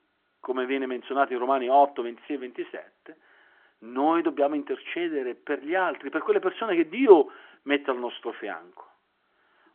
come viene menzionato in Romani 8, 26 e 27, noi dobbiamo intercedere per gli altri, per quelle persone che Dio mette al nostro fianco.